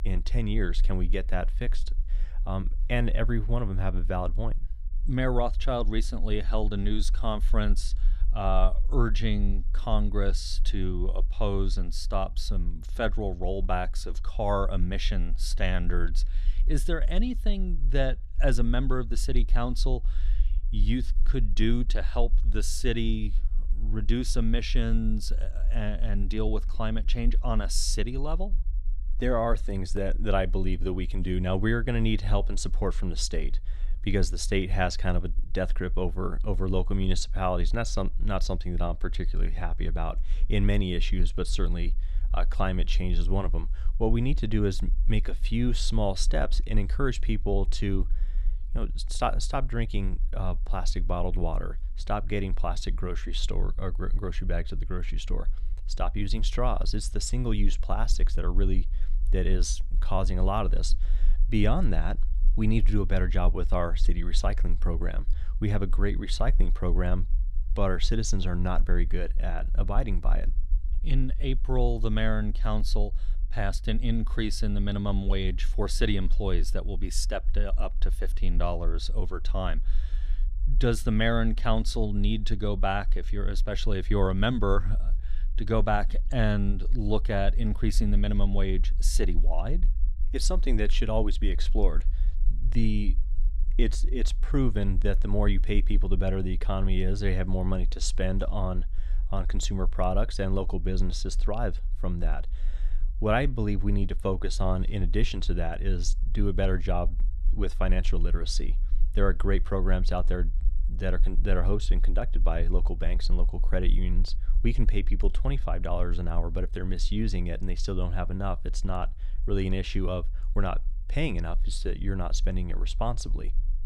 in ten years. Can we get that fixed? Um, and every one of them have a valid point. Mayor Rothschild recently held a news conference. Uh, urging Congress to oppose and stop some federal rollbacks of car emission standards, is there anything that, as a member of the city council, youth could do to help the city reduce emissions and, and deal with climate change on a city level? There are things that that I believe that we can do. Now we are going to need help and support from the state. Because the state has kind of a death grip over over local municipalities, and that's some, not something that I'm particularly happy about in many issues, but certainly uh, climate change is one of them. What we need to do is make a few small steps and encourage people to, you know, stop stop drinking uh, plastic bottled water, stop getting plastic grocery store or gro- grocery bags at the grocery store, stop using straws. It's the single-use plastics that are really that is causing a lot of this. Beyond that. We need to do a better job with our city recycling program. We have a great recycling program, but our citizens are not very good at abiding by it. In April, the Marin Council passed an increase in the minimum wage for city employees that will be stepped up to $15 over time. Does the Marin Council need to go back, if you especially if you're a member, to go back and look at increasing the minimum wage citywide? It's something that should always be explored. The it's it's proven that the more you pay people, the better the economy is. They have more money to spend on on consumer products, and local businesses thrive from that. What I believe we need to focus on, in addition to that, is do a better job with financial literacy. There are great programs out there that are that are hosted and conducted by local banks and local credit unions. We can pay people twenty five dollars an hour, but if they're misusing it and they still don't have enough, it's not really an issue of we're not paying enough is that you're not spending it responsibly